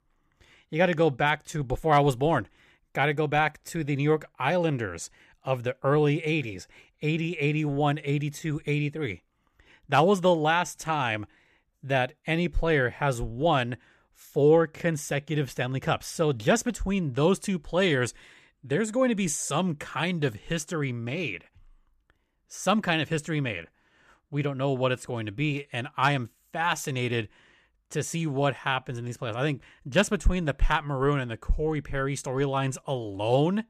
You got to go back to before I was born, got to go back to the New York Islanders of the early 80s, 80, 81, 82, 83. That was the last time that any player has won four consecutive Stanley Cups. So, just between those two players, there's going to be some kind of history made. Some kind of history made. We don't know what it's going to be, and I am fascinated to see what happens in these places. I think just between the Pat Maroon and the Corey Perry storylines alone,